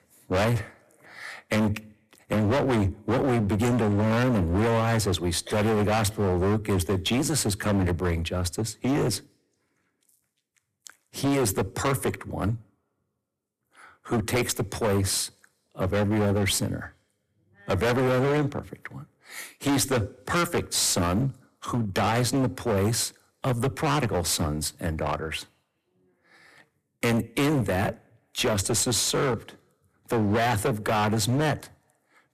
right? And and what we what we begin to learn and realize as we study the gospel of Luke is that Jesus is coming to bring justice. He is He is the perfect one. Who takes the place of every other sinner, of every other imperfect one? He's the perfect son who dies in the place of the prodigal sons and daughters. And in that, justice is served. The wrath of God is met